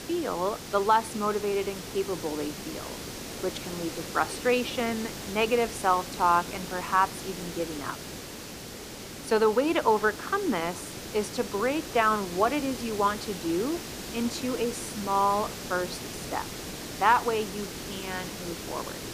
feel, the less motivated and capable they feel. Which can lead to frustration, negative self talk, and perhaps even giving up. So, the way to overcome this is to break down what it is you want to do into a small first step. That way, you can move forward.